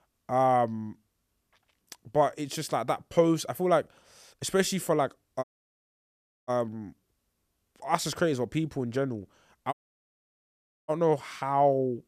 Um but it's just like that post I feel like especially for like um us as creators or people in general I don't know how